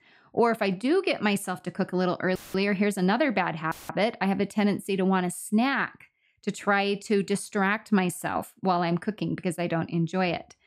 Or if I do get myself to cook a little earlier, here's another bad habit. I have a tendency to want to snack to try to distract myself while I'm cooking because I don't enjoy it.